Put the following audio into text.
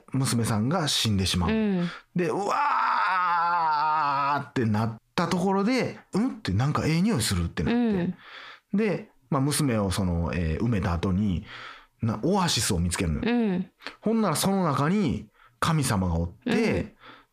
娘さんが死んでしまう、うん、でうわーってなったところで「うん?」ってなんかええ匂いするってなって、うん、で、まあ、娘をその、えー、埋めた後になオアシスを見つけるの、うん、ほんならその中に神様がおって、うん